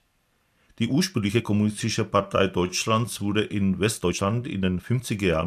Die ursprüngliche Kommunistische Partei Deutschlands wurde in Westdeutschland in den 50er